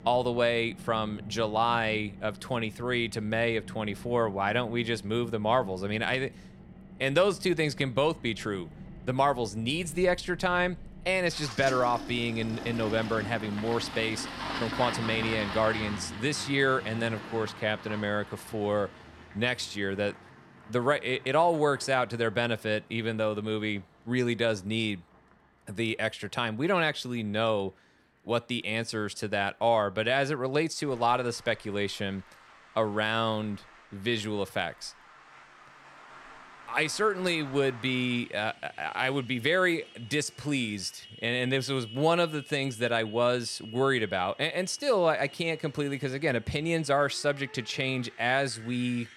all the way from July of 23 to May of 24, why don't we just move The Marvels? I mean, I And those two things can both be true. The Marvels needs the extra time and it's just better off being in in November and having more space from Quantumania and Guardians this year and then of course Captain America 4 next year that right re- it all works out to their benefit even though the movie really does need the extra time we don't actually know what the answers to that are but as it relates to a lot of the speculation around visual effects I certainly would be uh, I would be very displeased and, and this was one of the things that I was worried about and, and still I, I can't completely because again opinions are subject to change as we,